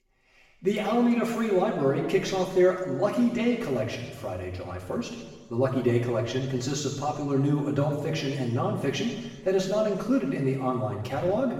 The Alameda Free Library kicks off their Lucky Day collection Friday, July 1st. The Lucky Day collection consists of popular new adult fiction and nonfiction that is not included in the online catalog,